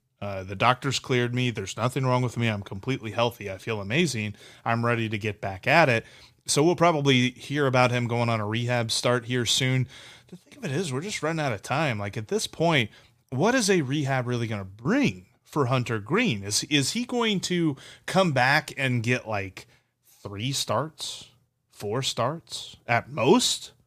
Uh, the doctors cleared me. There's nothing wrong with me. I'm completely healthy. I feel amazing. I'm ready to get back at it. So we'll probably hear about him going on a rehab start here soon. The thing of it is we're just running out of time. Like at this point, what is a rehab really going to bring? for Hunter Green is is he going to come back and get like three starts, four starts at most?